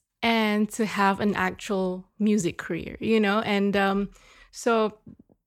and to have an actual music career. You know, and um, so